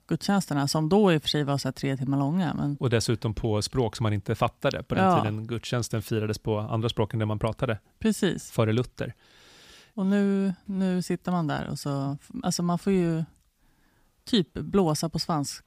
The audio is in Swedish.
gudstjänsterna, som då är och för sig var så här tre timmar långa. Men... Och dessutom på språk som man inte fattade, på den ja. tiden gudstjänsten firades på andra språk än det man pratade, Precis. före Luther. Och nu, nu sitter man där och så, alltså man får ju, typ blåsa på